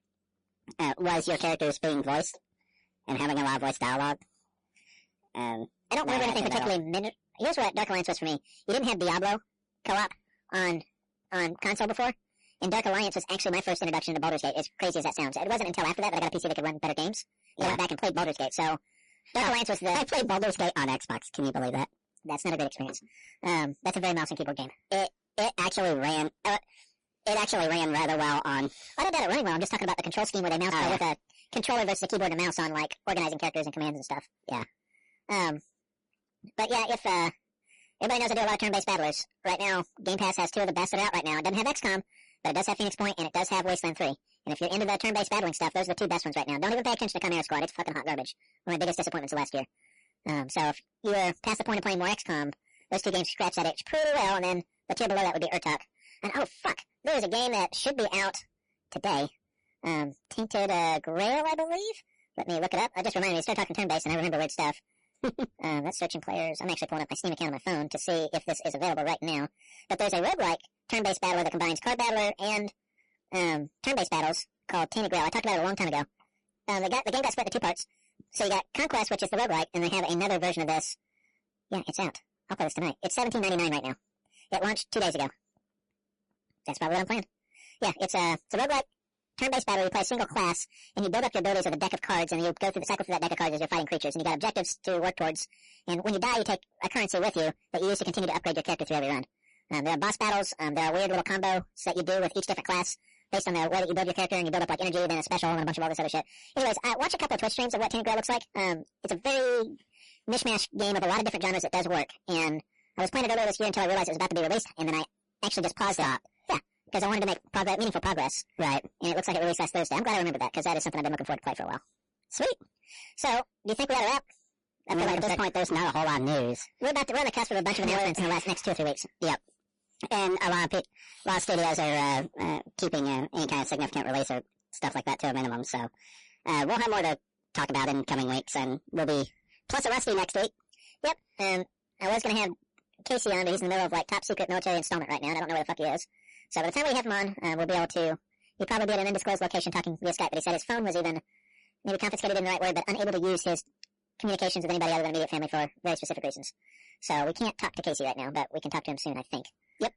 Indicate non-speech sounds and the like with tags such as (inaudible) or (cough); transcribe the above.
uh was your characters being voiced and having a lot of voice dialogue. Um, I don't remember I anything that particularly. Min- Here's what Dark Alliance was for me: you didn't have Diablo co-op on on console before, and Dark Alliance was actually my first introduction to Baldur's Gate. As crazy as that sounds, it wasn't until after that that I got a PC that could run better games that yeah. I went back and played Baldur's Gate. So, Dark um, Alliance was the. I played Baldur's Gate on Xbox. Can you believe that? That's not a great experience. Um that's a very mouse and keyboard game it It actually ran uh, it actually ran rather well on I don't doubt it running well. I'm just talking about the control scheme with a mouse oh, uh, yeah. with a controller versus a keyboard and a mouse on like organizing characters and commands and stuff yeah um but yeah, if uh everybody knows I do a lot of turn based battlers. Right now, Game Pass has two of the best that are out right now. It doesn't have XCOM, but it does have Phoenix Point, and it does have Wasteland 3. And if you're into the turn-based battling stuff, those are the two best ones right now. Don't even pay attention to Chimera Squad. It's fucking hot garbage. One of my biggest disappointments of last year. Um, so if you're past the point of playing more XCOM, those two games scratch that itch pretty well. And then the tier below that would be ertuk And, oh, fuck. There is a game that should be out today. Um, Tainted uh, Grail, I believe. Let me look it up. It just reminded me to start talking turn based, and I remember weird stuff. (laughs) um, that's searching players. I'm actually pulling up my Steam account on my phone to see if this is available right now. But there's a roguelike turn based battler that combines card battler and um, turn based battles. Called Tana Grill. I talked about it a long time ago. Um, they got the game got split into two parts, so you got Conquest, which is the roguelike, and they have another version of this. Yeah, it's out. I'll play this tonight. It's seventeen ninety nine right now. It launched two days ago. That's probably what I'm playing. Yeah, it's a it's a roguelike, turn based battle. Where you play a single class. And you build up your abilities with a deck of cards, and you go through the cycle through that deck of cards as you're fighting creatures. And you got objectives to work towards. And when you die, you take a currency with you that you use to continue to upgrade your character through every run. Um, there are boss battles, um, there are weird little combos that you do with each different class based on the way that you build your character and you build up like energy, then a special, and then a bunch of all this other shit. Anyways, I watch a couple of Twitch streams of what Tenant Grill looks like. Um, it's a very mishmash game of a lot of different genres that does work. And I was playing it earlier this year until I realized it was about to be released, and then I actually just paused Stop. it. Yeah, because I wanted to make progress, meaningful progress. Right. And it looks like it released last Thursday. I'm glad I remembered that because that is something I've been looking forward to play for a while. Sweet. So, do you think we ought to wrap? I, I feel mean, like at I'm this start- point there's not a whole lot of news. We're about to, we're on the cusp of a bunch of announcements we're, in the last (laughs) next two or three weeks. Yep, and a lot of pe- lot of studios are uh, uh, keeping uh, any kind of significant release or stuff like that to a minimum. So uh, we'll have more to talk about in coming weeks, and we'll be plus a rusty next week. Yep, um, I was going to have. Casey on, but he's in the middle of like top secret military installment right now, and I don't know where the fuck he is, so by the time we have him on, um, we'll be able to he'd probably be at an undisclosed location talking via Skype, but he said his phone was even maybe confiscated in the right word but unable to use his communications with anybody other than immediate family for very specific reasons, so we can't talk to Casey right now, but we can talk to him soon, I think yep.